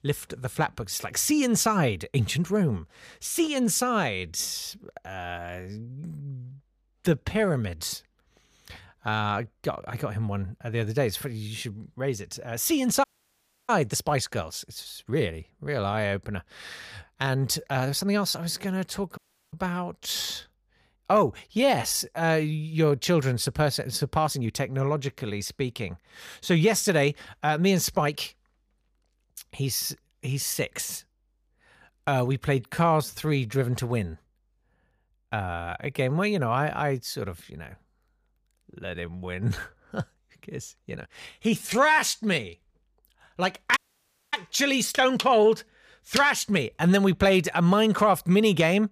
Lift the Flap books. It's like, see inside ancient Rome, see inside uh, the pyramids. Uh, I got I got him one the other day it's you should raise it uh, see inside the spice girls it's really real eye opener and uh, there was something else I was going to talk about oh yes uh, your children surpassing you technologically speaking so yesterday uh, me and spike he's he's 6 uh, we played cars 3 driven to win uh again where well, you know I I sort of you know let him win Because, you know, he thrashed me. Like, actually, stone cold, thrashed me. And then we played a Minecraft mini game